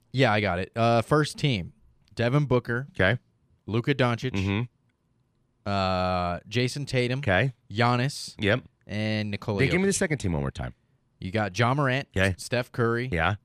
Yeah, I got it. Uh, first team: Devin Booker, okay, Luca Doncic, mm-hmm. uh, Jason Tatum, okay, Giannis, yep, and Nicole. give me the second team one more time. You got John ja Morant, okay, Steph Curry, yeah,